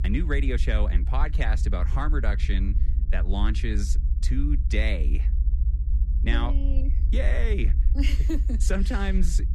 a new radio show and podcast about harm reduction that launches today. Now. Yay. yay! Sometimes